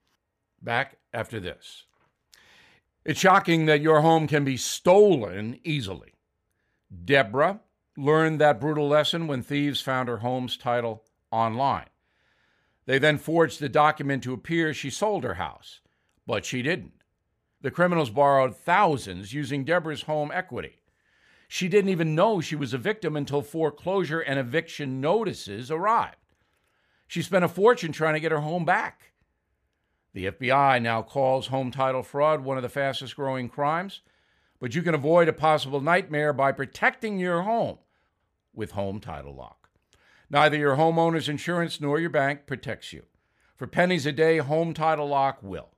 Back after this. It's shocking that your home can be stolen easily. Deborah learned that brutal lesson when thieves found her home's title online. They then forged the document to appear she sold her house, but she didn't. The criminals borrowed thousands using Deborah's home equity. She didn't even know she was a victim until foreclosure and eviction notices arrived. She spent a fortune trying to get her home back. The FBI now calls home title fraud one of the fastest growing crimes, but you can avoid a possible nightmare by protecting your home with Home Title Lock. Neither your homeowner's insurance nor your bank protects you. For pennies a day, Home Title Lock will.